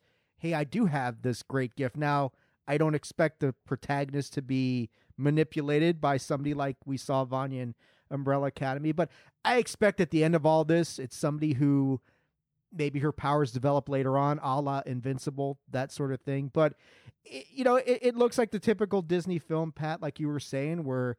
hey, I do have this great gift. Now I don't expect the protagonist to be manipulated by somebody like we saw Vanya in Umbrella Academy, but I expect at the end of all this, it's somebody who. Maybe her powers develop later on, a la Invincible, that sort of thing. But it, you know, it, it looks like the typical Disney film, Pat, like you were saying, where